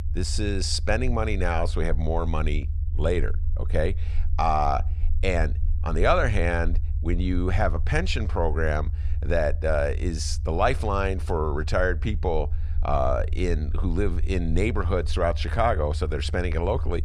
This is spending money now so we have more money later. Okay, uh, and on the other hand, when you have a pension program that uh, is the lifeline for retired people uh, in who live in neighborhoods throughout Chicago, so they're spending it locally.